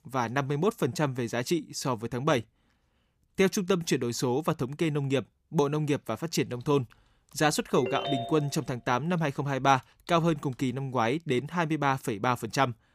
và 51% về giá trị so với tháng 7. Theo Trung tâm Chuyển đổi số và Thống kê Nông nghiệp, Bộ Nông nghiệp và Phát triển nông thôn, giá xuất khẩu gạo bình quân trong tháng 8 năm 2023 cao hơn cùng kỳ năm ngoái đến 23,3%